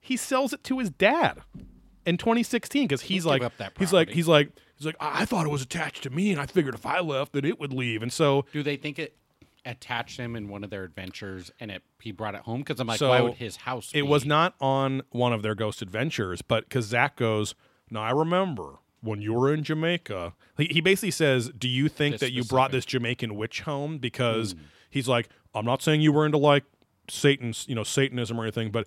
he sells it to his dad in 2016 because he's, he's, like, he's like, he's like, he's like, he's like, I thought it was attached to me, and I figured if I left, that it would leave. And so, do they think it? attached him in one of their adventures and it he brought it home because I'm like, so why would his house It be? was not on one of their ghost adventures, but cause Zach goes, Now I remember when you were in Jamaica. He, he basically says, Do you think that specific. you brought this Jamaican witch home? Because mm. he's like, I'm not saying you were into like Satan's, you know, Satanism or anything, but